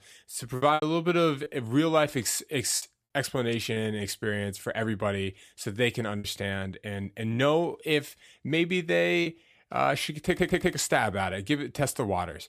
It's to provide a little bit of a real life ex- ex- explanation and experience for everybody, so they can understand and and know if maybe they uh, should take a stab at it, give it test the waters.